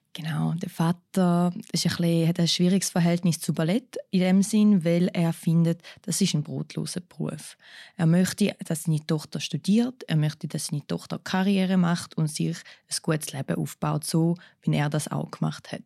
Genau. Der Vater ein bisschen, hat ein schwieriges Verhältnis zu Ballett in dem Sinn, weil er findet, das ist ein brotloser Beruf. Er möchte, dass seine Tochter studiert. Er möchte, dass seine Tochter Karriere macht und sich ein gutes Leben aufbaut, so wie er das auch gemacht